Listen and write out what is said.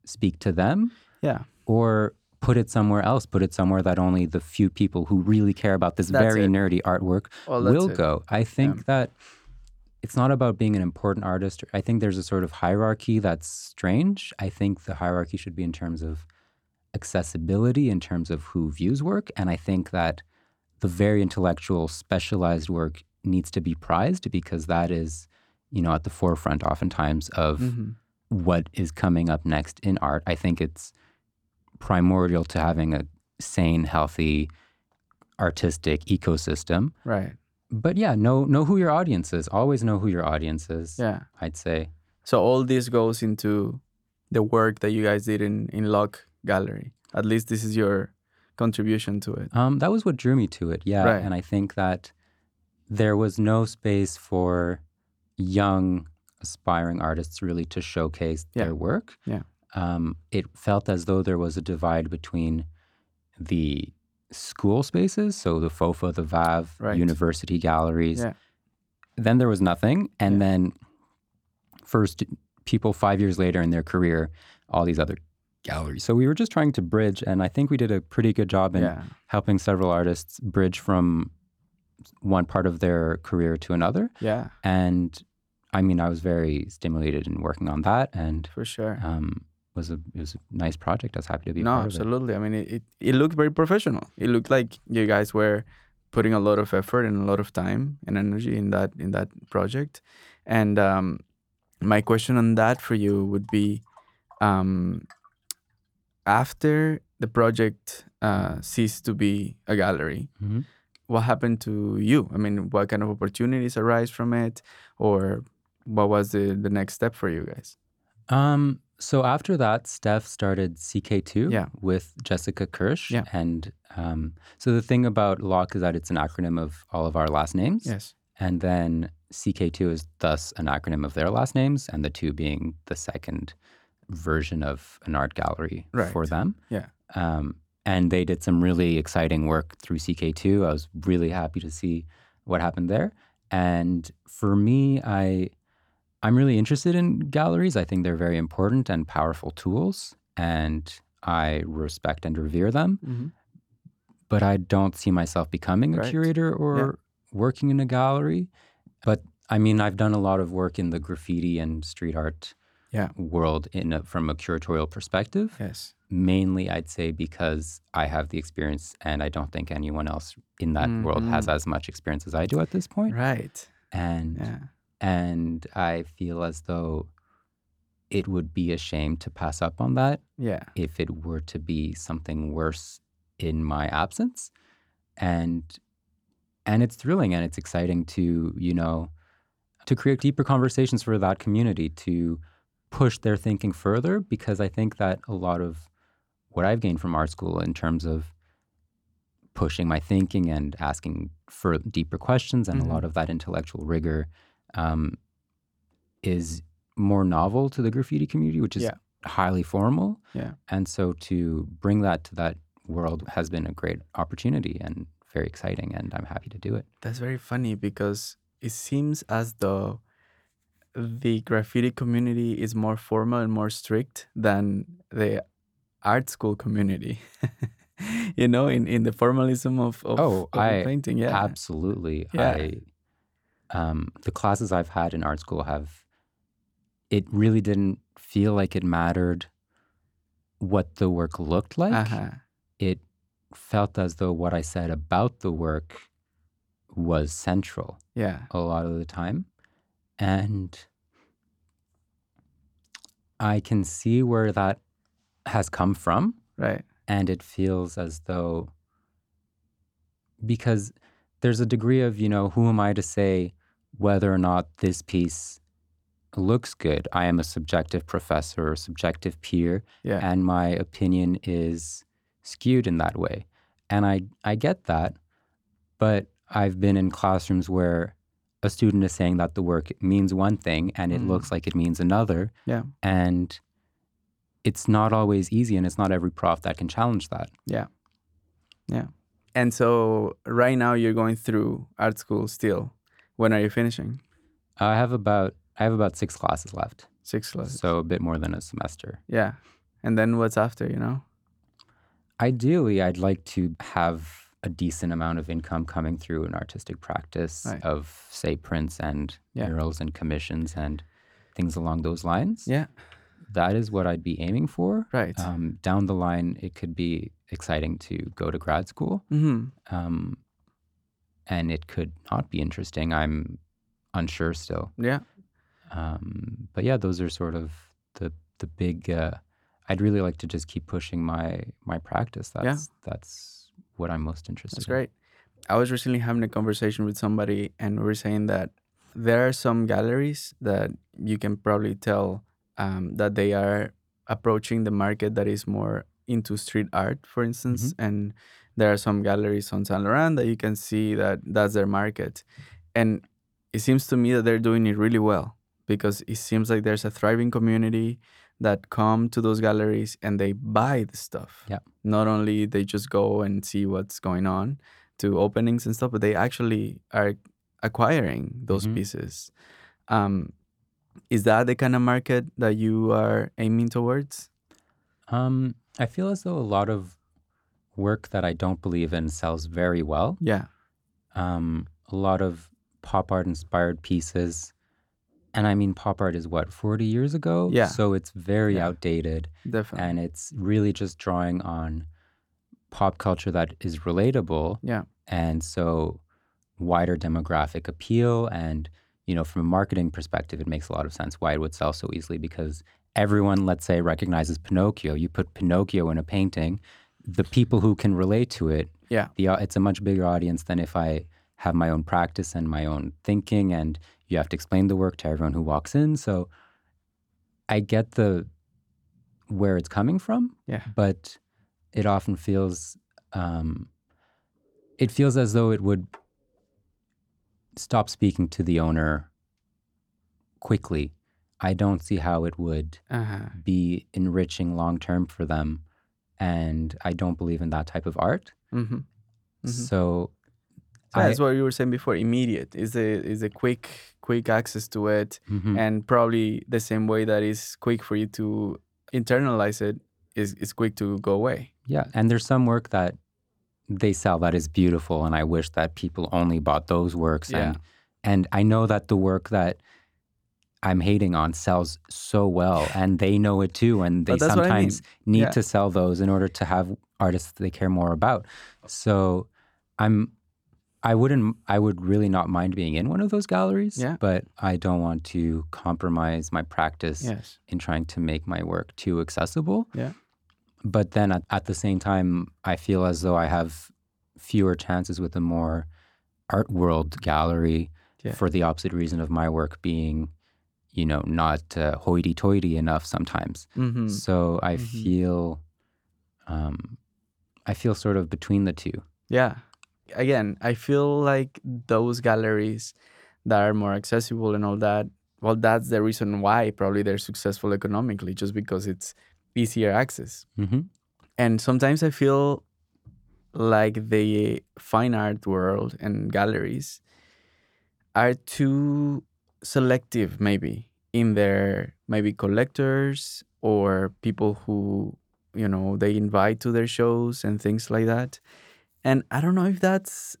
speak to them. Yeah. Or put it somewhere else, put it somewhere that only the few people who really care about this that's very it. nerdy artwork well, will go. It. I think yeah. that it's not about being an important artist. I think there's a sort of hierarchy that's strange. I think the hierarchy should be in terms of accessibility in terms of who views work and i think that the very intellectual specialized work needs to be prized because that is you know at the forefront oftentimes of mm-hmm. what is coming up next in art i think it's primordial to having a sane healthy artistic ecosystem right but yeah know know who your audience is always know who your audience is yeah i'd say so all this goes into the work that you guys did in in lock Gallery. At least this is your contribution to it. Um, that was what drew me to it. Yeah, right. and I think that there was no space for young aspiring artists really to showcase yeah. their work. Yeah, um, it felt as though there was a divide between the school spaces, so the Fofa, the Vav, right. university galleries. Yeah. Then there was nothing, and yeah. then first people five years later in their career, all these other. So we were just trying to bridge, and I think we did a pretty good job in yeah. helping several artists bridge from one part of their career to another. Yeah, and I mean, I was very stimulated in working on that, and for sure, um, was a it was a nice project. I was happy to be. No, part of absolutely. It. I mean, it, it looked very professional. It looked like you guys were putting a lot of effort and a lot of time and energy in that in that project. And um, my question on that for you would be. Um, after the project uh, ceased to be a gallery, mm-hmm. what happened to you? I mean, what kind of opportunities arise from it, or what was the, the next step for you guys? Um, so, after that, Steph started CK2 yeah. with Jessica Kirsch. Yeah. And um, so, the thing about Locke is that it's an acronym of all of our last names. Yes. And then CK2 is thus an acronym of their last names, and the two being the second. Version of an art gallery right. for them. yeah, um, And they did some really exciting work through CK2. I was really happy to see what happened there. And for me, I, I'm really interested in galleries. I think they're very important and powerful tools. And I respect and revere them. Mm-hmm. But I don't see myself becoming right. a curator or yeah. working in a gallery. But I mean, I've done a lot of work in the graffiti and street art. Yeah. world. In a, from a curatorial perspective, yes. Mainly, I'd say because I have the experience, and I don't think anyone else in that mm-hmm. world has as much experience as I do at this point. Right. And yeah. and I feel as though it would be a shame to pass up on that. Yeah. If it were to be something worse in my absence, and and it's thrilling and it's exciting to you know to create deeper conversations for that community to push their thinking further because I think that a lot of what I've gained from art school in terms of pushing my thinking and asking for deeper questions and mm-hmm. a lot of that intellectual rigor um, is more novel to the graffiti community which is yeah. highly formal yeah and so to bring that to that world has been a great opportunity and very exciting and I'm happy to do it. That's very funny because it seems as though, the graffiti community is more formal and more strict than the art school community. you know, in, in the formalism of of, oh, of I, painting. Yeah, absolutely. Yeah. I, um, the classes I've had in art school have it. Really, didn't feel like it mattered what the work looked like. Uh-huh. It felt as though what I said about the work was central. Yeah, a lot of the time. And I can see where that has come from, right? And it feels as though, because there's a degree of, you know, who am I to say whether or not this piece looks good? I am a subjective professor or subjective peer, yeah. and my opinion is skewed in that way. And I, I get that, but I've been in classrooms where, a student is saying that the work means one thing and it mm-hmm. looks like it means another yeah and it's not always easy and it's not every prof that can challenge that yeah yeah and so right now you're going through art school still when are you finishing i have about i have about 6 classes left 6 classes so a bit more than a semester yeah and then what's after you know ideally i'd like to have a decent amount of income coming through an artistic practice right. of say prints and yeah. murals and commissions and things along those lines yeah that is what i'd be aiming for right um down the line it could be exciting to go to grad school mm-hmm. um and it could not be interesting i'm unsure still yeah um but yeah those are sort of the the big uh i'd really like to just keep pushing my my practice that's yeah. that's what I'm most interested in. That's great. In. I was recently having a conversation with somebody, and we were saying that there are some galleries that you can probably tell um, that they are approaching the market that is more into street art, for instance. Mm-hmm. And there are some galleries on San Lorenzo you can see that that's their market. Mm-hmm. And it seems to me that they're doing it really well because it seems like there's a thriving community. That come to those galleries and they buy the stuff. Yeah. Not only they just go and see what's going on, to openings and stuff, but they actually are acquiring those mm-hmm. pieces. Um, is that the kind of market that you are aiming towards? Um, I feel as though a lot of work that I don't believe in sells very well. Yeah. Um, a lot of pop art inspired pieces. And I mean, pop art is what, 40 years ago? Yeah. So it's very yeah. outdated. Definitely. And it's really just drawing on pop culture that is relatable. Yeah. And so wider demographic appeal and, you know, from a marketing perspective, it makes a lot of sense why it would sell so easily because everyone, let's say, recognizes Pinocchio. You put Pinocchio in a painting, the people who can relate to it. Yeah. The, it's a much bigger audience than if I have my own practice and my own thinking and, you have to explain the work to everyone who walks in so i get the where it's coming from yeah. but it often feels um, it feels as though it would stop speaking to the owner quickly i don't see how it would uh-huh. be enriching long term for them and i don't believe in that type of art mm-hmm. Mm-hmm. so so I, that's what you were saying before, immediate is a, a quick, quick access to it. Mm-hmm. And probably the same way that is quick for you to internalize it is quick to go away. Yeah. And there's some work that they sell that is beautiful. And I wish that people only bought those works. Yeah. And, and I know that the work that I'm hating on sells so well and they know it too. And they sometimes I mean. need yeah. to sell those in order to have artists they care more about. So I'm... I wouldn't I would really not mind being in one of those galleries yeah. but I don't want to compromise my practice yes. in trying to make my work too accessible yeah but then at, at the same time I feel as though I have fewer chances with a more art world gallery yeah. for the opposite reason of my work being you know not uh, hoity-toity enough sometimes mm-hmm. so I mm-hmm. feel um, I feel sort of between the two yeah again i feel like those galleries that are more accessible and all that well that's the reason why probably they're successful economically just because it's easier access mm-hmm. and sometimes i feel like the fine art world and galleries are too selective maybe in their maybe collectors or people who you know they invite to their shows and things like that and i don't know if that's